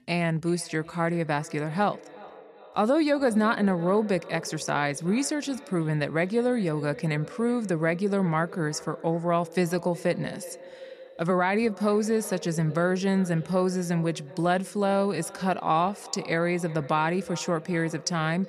and boost your cardiovascular health. Although yoga is not an aerobic exercise, research has proven that regular yoga can improve the regular markers for overall physical fitness. A variety of poses, such as inversions and poses in which blood flow is cut off to areas of the body for short periods of time,